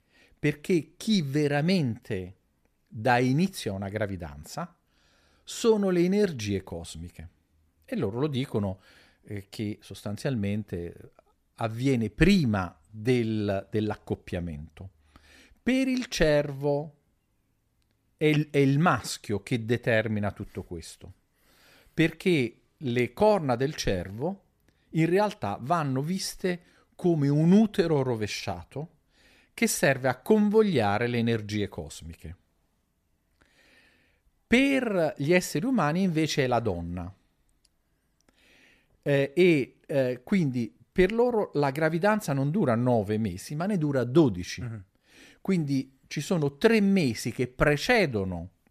perché chi veramente dà inizio a una gravidanza sono le energie cosmiche. E loro lo dicono eh, che sostanzialmente avviene prima del, dell'accoppiamento. Per il cervo è, l- è il maschio che determina tutto questo, perché le corna del cervo in realtà vanno viste come un utero rovesciato che serve a convogliare le energie cosmiche. Per gli esseri umani invece è la donna. Eh, e eh, quindi per loro la gravidanza non dura nove mesi, ma ne dura 12. Mm-hmm. Quindi ci sono tre mesi che precedono